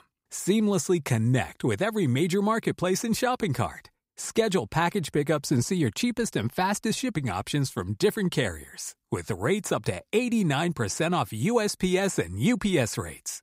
seamlessly connect with every major marketplace and shopping cart. Schedule package pickups and see your cheapest and fastest shipping options from different carriers with rates up to 89% off USPS and UPS rates.